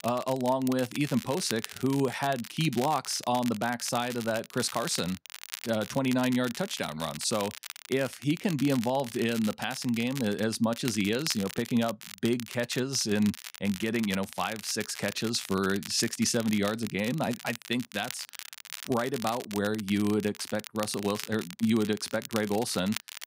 uh, along with ethan posick who had key blocks on the backside of that chris carson 29 uh, yard touchdown run so if he can be involved in the passing game as much as he is you know picking up big catches and and getting you know five six catches for 60 70 yards a game i, I think that's right about where you would expect russell wilson or you would expect greg olson